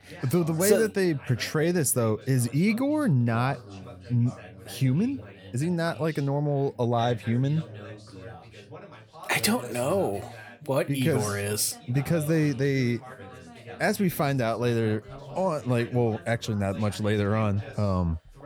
the, the way so that they portray this though is igor not n- human is he not like a normal alive human I don't know what because, Igor is because they, they, as we find out later on, like, well, actually, not much later on, um,